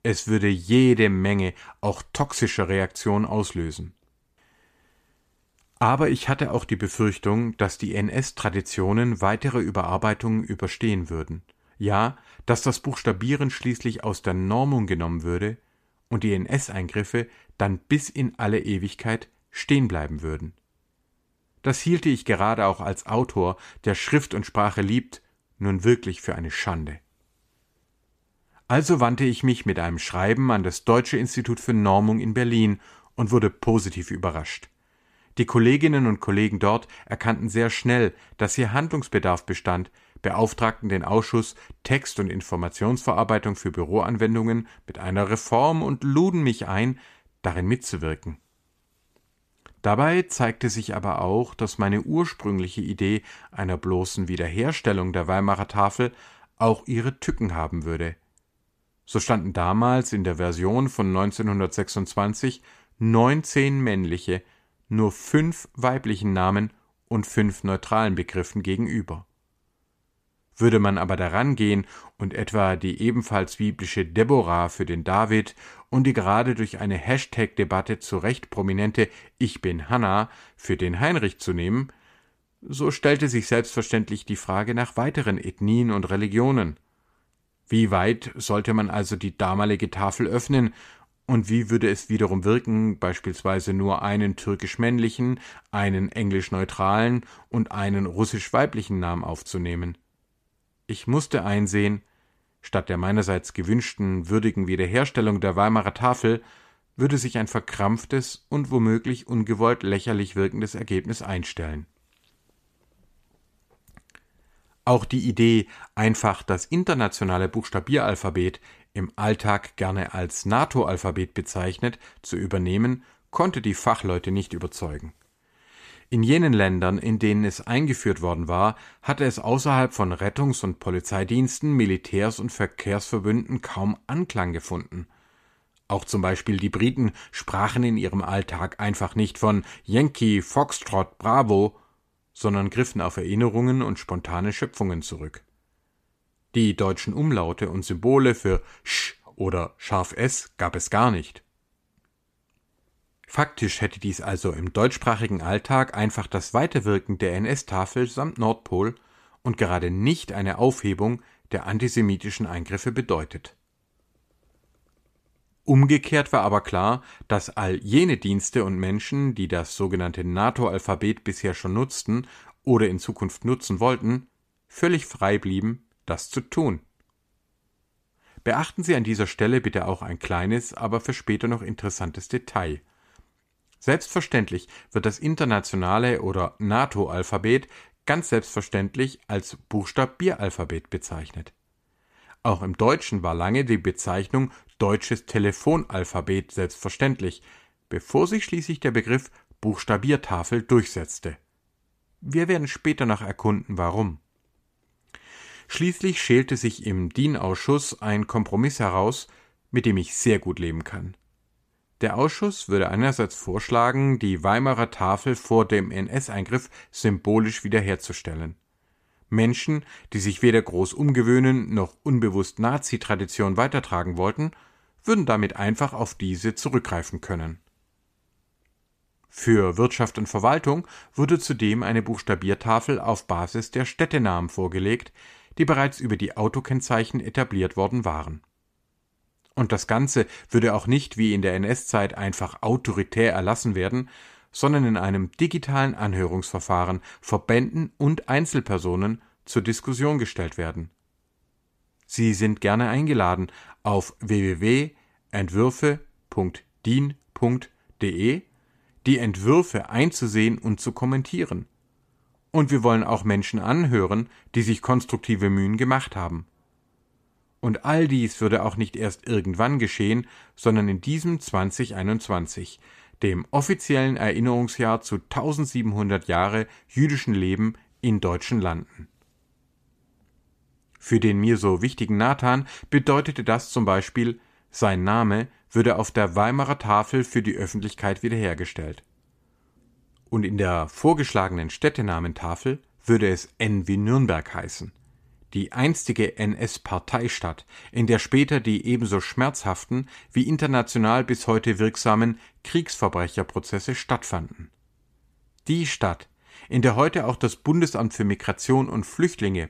Es würde jede Menge auch toxische Reaktionen auslösen. Aber ich hatte auch die Befürchtung, dass die NS-Traditionen weitere Überarbeitungen überstehen würden ja, dass das Buchstabieren schließlich aus der Normung genommen würde und die NS Eingriffe dann bis in alle Ewigkeit stehen bleiben würden. Das hielte ich gerade auch als Autor, der Schrift und Sprache liebt, nun wirklich für eine Schande. Also wandte ich mich mit einem Schreiben an das Deutsche Institut für Normung in Berlin und wurde positiv überrascht. Die Kolleginnen und Kollegen dort erkannten sehr schnell, dass hier Handlungsbedarf bestand, beauftragten den Ausschuss Text- und Informationsverarbeitung für Büroanwendungen mit einer Reform und luden mich ein, darin mitzuwirken. Dabei zeigte sich aber auch, dass meine ursprüngliche Idee einer bloßen Wiederherstellung der Weimarer Tafel auch ihre Tücken haben würde. So standen damals in der Version von 1926 19 männliche nur fünf weiblichen Namen und fünf neutralen Begriffen gegenüber. Würde man aber daran gehen und etwa die ebenfalls biblische Deborah für den David und die gerade durch eine Hashtag-Debatte zu Recht prominente »Ich bin Hannah« für den Heinrich zu nehmen, so stellte sich selbstverständlich die Frage nach weiteren Ethnien und Religionen. Wie weit sollte man also die damalige Tafel öffnen, und wie würde es wiederum wirken, beispielsweise nur einen türkisch männlichen, einen englisch neutralen und einen russisch weiblichen Namen aufzunehmen? Ich musste einsehen Statt der meinerseits gewünschten würdigen Wiederherstellung der Weimarer Tafel würde sich ein verkrampftes und womöglich ungewollt lächerlich wirkendes Ergebnis einstellen. Auch die Idee, einfach das internationale Buchstabieralphabet im Alltag gerne als NATO-Alphabet bezeichnet, zu übernehmen, konnte die Fachleute nicht überzeugen. In jenen Ländern, in denen es eingeführt worden war, hatte es außerhalb von Rettungs- und Polizeidiensten, Militärs und Verkehrsverbünden kaum Anklang gefunden. Auch zum Beispiel die Briten sprachen in ihrem Alltag einfach nicht von Yankee, Foxtrot, Bravo, sondern griffen auf Erinnerungen und spontane Schöpfungen zurück. Die deutschen Umlaute und Symbole für Sch oder Scharf S gab es gar nicht. Faktisch hätte dies also im deutschsprachigen Alltag einfach das Weiterwirken der NS-Tafel samt Nordpol und gerade nicht eine Aufhebung der antisemitischen Eingriffe bedeutet. Umgekehrt war aber klar, dass all jene Dienste und Menschen, die das sogenannte NATO Alphabet bisher schon nutzten oder in Zukunft nutzen wollten, völlig frei blieben, das zu tun. Beachten Sie an dieser Stelle bitte auch ein kleines, aber für später noch interessantes Detail. Selbstverständlich wird das internationale oder NATO-Alphabet ganz selbstverständlich als Buchstabieralphabet bezeichnet. Auch im Deutschen war lange die Bezeichnung deutsches Telefonalphabet selbstverständlich, bevor sich schließlich der Begriff Buchstabiertafel durchsetzte. Wir werden später noch erkunden warum. Schließlich schälte sich im DIN-Ausschuss ein Kompromiss heraus, mit dem ich sehr gut leben kann. Der Ausschuss würde einerseits vorschlagen, die Weimarer Tafel vor dem NS-Eingriff symbolisch wiederherzustellen. Menschen, die sich weder groß umgewöhnen noch unbewusst Nazi-Tradition weitertragen wollten, würden damit einfach auf diese zurückgreifen können. Für Wirtschaft und Verwaltung wurde zudem eine Buchstabiertafel auf Basis der Städtenamen vorgelegt, die bereits über die Autokennzeichen etabliert worden waren. Und das Ganze würde auch nicht wie in der NS-Zeit einfach autoritär erlassen werden, sondern in einem digitalen Anhörungsverfahren Verbänden und Einzelpersonen zur Diskussion gestellt werden. Sie sind gerne eingeladen, auf www.entwürfe.dien.de die Entwürfe einzusehen und zu kommentieren. Und wir wollen auch Menschen anhören, die sich konstruktive Mühen gemacht haben. Und all dies würde auch nicht erst irgendwann geschehen, sondern in diesem 2021, dem offiziellen Erinnerungsjahr zu 1700 Jahre jüdischen Leben in deutschen Landen. Für den mir so wichtigen Nathan bedeutete das zum Beispiel, sein Name würde auf der Weimarer Tafel für die Öffentlichkeit wiederhergestellt. Und in der vorgeschlagenen Städtenamentafel würde es N wie Nürnberg heißen. Die einstige NS-Parteistadt, in der später die ebenso schmerzhaften wie international bis heute wirksamen Kriegsverbrecherprozesse stattfanden. Die Stadt, in der heute auch das Bundesamt für Migration und Flüchtlinge